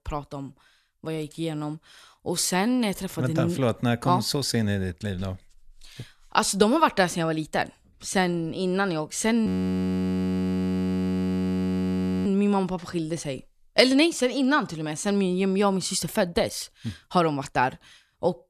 prata om vad jag gick igenom. Och sen när jag träffade... Vänta, en, förlåt, när jag kom ja. soc in i ditt liv då? Alltså de har varit där sedan jag var liten, sen innan jag sen min mamma och pappa skilde sig. Eller nej, sen innan till och med, sen min, jag och min syster föddes mm. har de varit där.